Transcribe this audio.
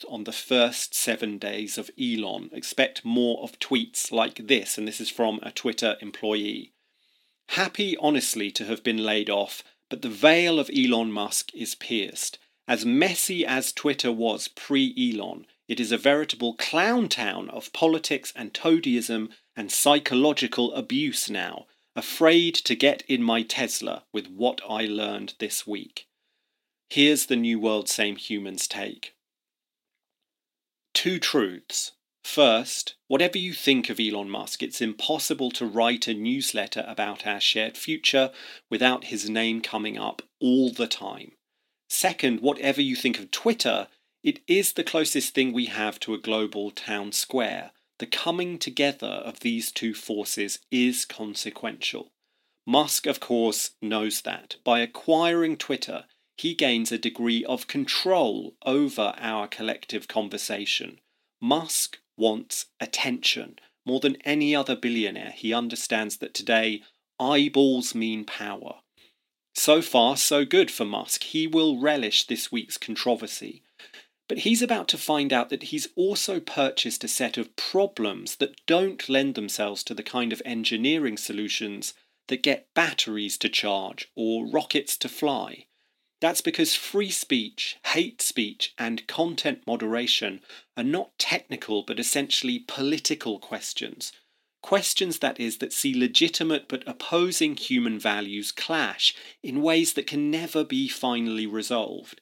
on the first seven days of Elon. Expect more of tweets like this, and this is from a Twitter employee. Happy, honestly, to have been laid off. But the veil of Elon Musk is pierced. As messy as Twitter was pre Elon, it is a veritable clown town of politics and toadyism and psychological abuse now, afraid to get in my Tesla with what I learned this week. Here's the New World Same Humans Take Two Truths. First, whatever you think of Elon Musk, it's impossible to write a newsletter about our shared future without his name coming up all the time. Second, whatever you think of Twitter, it is the closest thing we have to a global town square. The coming together of these two forces is consequential. Musk of course knows that. By acquiring Twitter, he gains a degree of control over our collective conversation. Musk Wants attention. More than any other billionaire, he understands that today, eyeballs mean power. So far, so good for Musk. He will relish this week's controversy. But he's about to find out that he's also purchased a set of problems that don't lend themselves to the kind of engineering solutions that get batteries to charge or rockets to fly. That's because free speech, hate speech and content moderation are not technical but essentially political questions. Questions that is that see legitimate but opposing human values clash in ways that can never be finally resolved.